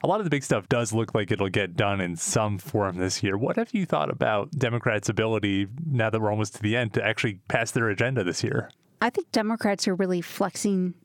a lot of the big stuff does look like it'll get done in some form this year. What have you thought about Democrats' ability, now that we're almost to the end, to actually pass their agenda this year? I think Democrats are really flexing